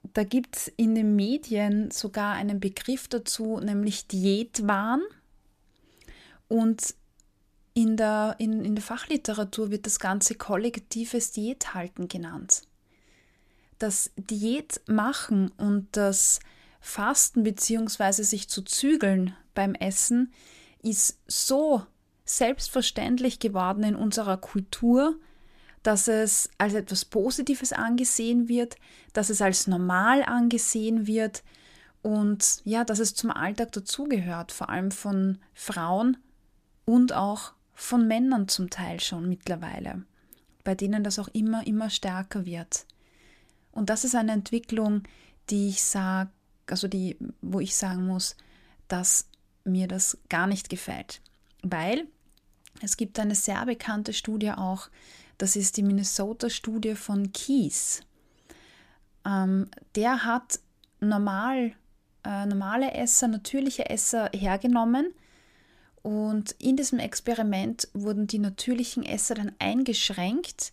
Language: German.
Da gibt es in den Medien sogar einen Begriff dazu, nämlich Diätwahn. Und in der, in, in der Fachliteratur wird das Ganze kollektives Diethalten genannt. Das Diätmachen und das Fasten bzw. sich zu zügeln beim Essen ist so selbstverständlich geworden in unserer Kultur. Dass es als etwas Positives angesehen wird, dass es als normal angesehen wird und ja, dass es zum Alltag dazugehört, vor allem von Frauen und auch von Männern zum Teil schon mittlerweile, bei denen das auch immer, immer stärker wird. Und das ist eine Entwicklung, die ich sage, also die, wo ich sagen muss, dass mir das gar nicht gefällt, weil es gibt eine sehr bekannte Studie auch, das ist die Minnesota-Studie von Kies. Ähm, der hat normal, äh, normale Esser, natürliche Esser hergenommen und in diesem Experiment wurden die natürlichen Esser dann eingeschränkt